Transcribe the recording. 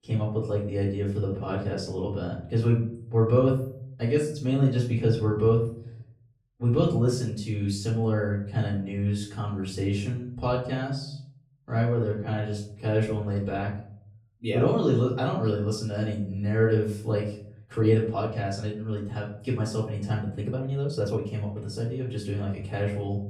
came up with like the idea for the podcast a little bit, because we we're both. I guess it's mainly just because we're both. We both listen to similar kind of news conversation podcasts, right? Where they're kind of just casual and laid back. Yeah, we don't really li- I don't really listen to any narrative, like creative podcasts, and I didn't really have give myself any time to think about any of those. So that's why we came up with this idea of just doing like a casual,